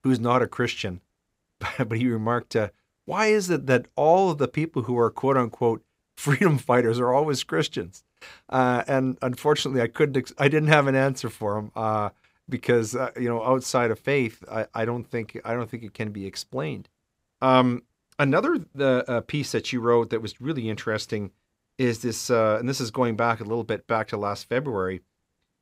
who's not a Christian, but he remarked, uh, "Why is it that all of the people who are quote unquote freedom fighters are always Christians?" Uh, and unfortunately, I couldn't, ex- I didn't have an answer for him. Uh, because uh, you know, outside of faith, I, I don't think I don't think it can be explained. Um, another th- uh, piece that you wrote that was really interesting is this, uh, and this is going back a little bit back to last February,